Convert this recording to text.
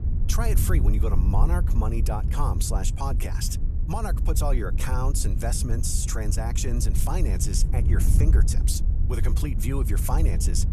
Try it free when you go to monarchmoney.com/podcast. Monarch puts all your accounts, investments, transactions, and finances at your fingertips. With a complete view of your finances,